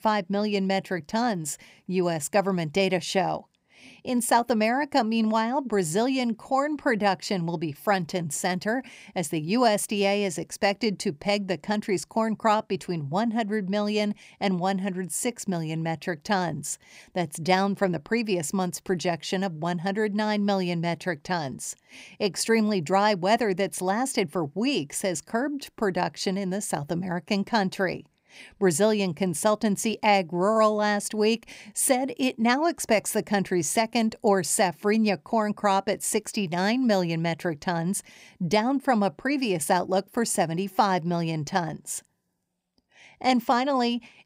million metric tons, U.S. government data show. In South America, meanwhile, Brazilian corn production will be front and center as the USDA is expected to peg the country's corn crop between 100 million and 106 million metric tons. That's down from the previous month's projection of 109 million metric tons. Extremely dry weather that's lasted for weeks has curbed production in the South American country. Brazilian consultancy Agrural last week said it now expects the country's second or safrinha corn crop at 69 million metric tons down from a previous outlook for 75 million tons. And finally,